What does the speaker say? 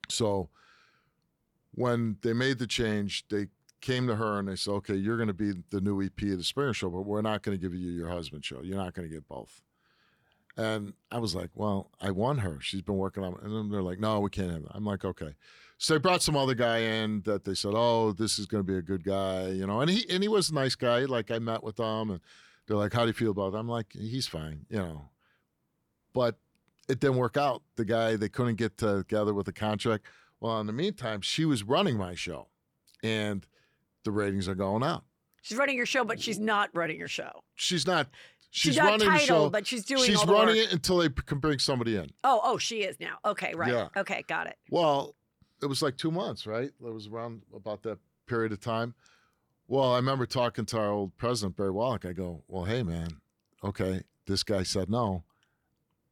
So when they made the change, they came to her and they said, okay, you're going to be the new EP of the Springer Show, but we're not going to give you your husband's show. You're not going to get both. And I was like, Well, I won her. She's been working on it. And they're like, No, we can't have that. I'm like, okay. So they brought some other guy in that they said, Oh, this is gonna be a good guy, you know, and he and he was a nice guy. Like I met with them and they're like, How do you feel about it? I'm like, he's fine, you know. But it didn't work out. The guy they couldn't get together with the contract. Well, in the meantime, she was running my show and the ratings are going up. She's running your show, but she's not running your show. She's not. She's, she's got running it, but she's doing. She's all the running work. it until they can bring somebody in. Oh, oh, she is now. Okay, right. Yeah. Okay, got it. Well, it was like two months, right? It was around about that period of time. Well, I remember talking to our old president, Barry Wallach. I go, well, hey man, okay, this guy said no.